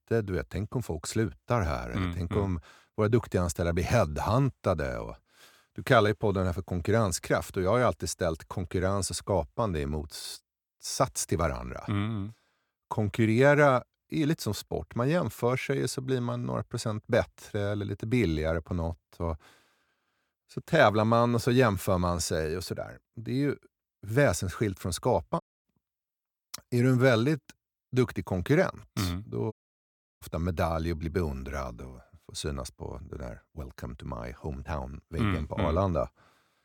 Tänk om folk slutar här? Mm, Tänk mm. om våra duktiga anställda blir headhuntade? Och, du kallar ju podden här för konkurrenskraft, och jag har ju alltid ställt konkurrens och skapande i motsats till varandra. Mm. Konkurrera är lite som sport. Man jämför sig och så blir man några procent bättre eller lite billigare på nåt. Så tävlar man och så jämför man sig och sådär. Det är ju väsenskilt från skapande. Är du en väldigt duktig konkurrent mm. då ofta medalj och blir beundrad och får synas på den där “Welcome to my hometown”-väggen mm. på Ålanda.